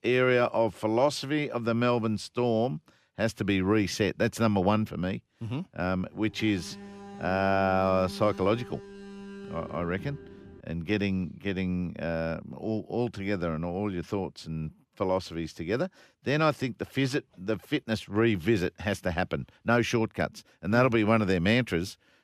area of philosophy of the Melbourne Storm has to be reset. That's number one for me, mm-hmm. um, which is uh, psychological, I, I reckon, and getting getting uh, all, all together and all your thoughts and. Philosophies together, then I think the visit, the fitness revisit has to happen. No shortcuts, and that'll be one of their mantras.